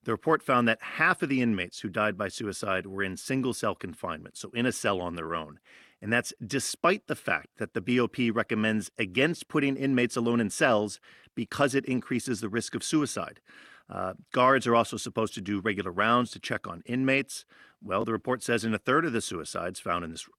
the report found that half of the inmates who died by suicide were in single cell confinement, so in a cell on their own. And that's despite the fact that the BOP recommends against putting inmates alone in cells because it increases the risk of suicide. Uh, guards are also supposed to do regular rounds to check on inmates. Well, the report says in a third of the suicides found in this